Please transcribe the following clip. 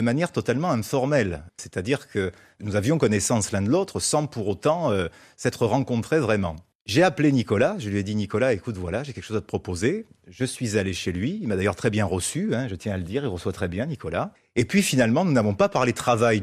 manière totalement informelle. C'est-à-dire que nous avions connaissance l'un de l'autre, sans pour autant euh, s'être rencontrés vraiment. J'ai appelé Nicolas. Je lui ai dit, Nicolas, écoute, voilà, j'ai quelque chose à te proposer. Je suis allé chez lui. Il m'a d'ailleurs très bien reçu. Hein, je tiens à le dire. Il reçoit très bien Nicolas. Et puis finalement, nous n'avons pas parlé travail